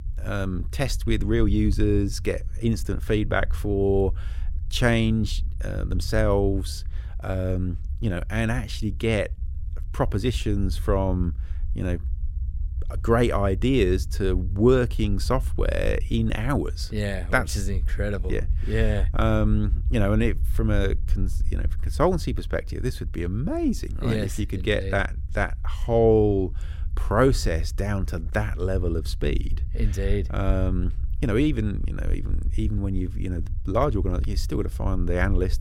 um, test with real users, get instant feedback for, change uh, themselves, um, you know, and actually get propositions from you know great ideas to working software in hours yeah That's, which is incredible yeah. yeah um you know and it from a cons- you know from a consultancy perspective this would be amazing right yes, if you could indeed. get that that whole process down to that level of speed indeed um you know even you know even even when you've you know the large organizations you still got to find the